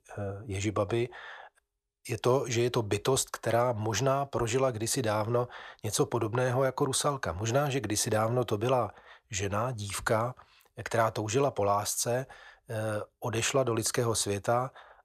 Ježibaby je to, že je to bytost, která možná prožila kdysi dávno něco podobného jako rusalka. Možná, že kdysi dávno to byla žena, dívka, která toužila po lásce, odešla do lidského světa,